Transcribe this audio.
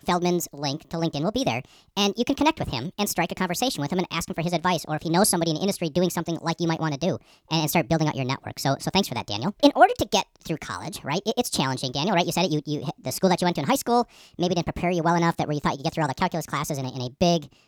Feldman's link to LinkedIn will be there. And you can connect with him and strike a conversation with him and ask him for his advice or if he knows somebody in the industry doing something like you might want to do and and start building out your network. So so thanks for that, Daniel. In order to get through college, right? It's challenging, Daniel. Right? You said it. You, you, the school that you went to in high school, maybe didn't prepare you well enough that where you thought you could get through all the calculus classes in a in a big,